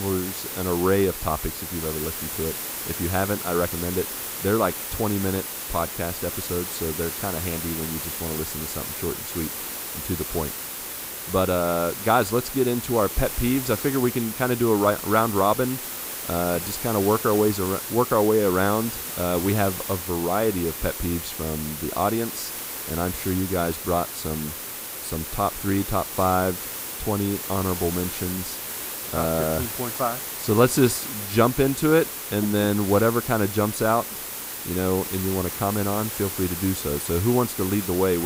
an array of topics if you've ever listened to it if you haven't i recommend it they're like 20 minute Podcast episodes, so they're kind of handy when you just want to listen to something short and sweet and to the point. But uh guys, let's get into our pet peeves. I figure we can kind of do a ri- round robin, uh, just kind of work our ways ar- work our way around. Uh, we have a variety of pet peeves from the audience, and I'm sure you guys brought some some top three, top five, 20 honorable mentions. Uh, 15.5. So let's just jump into it, and then whatever kind of jumps out. You know, and you want to comment on, feel free to do so. So, who wants to lead the way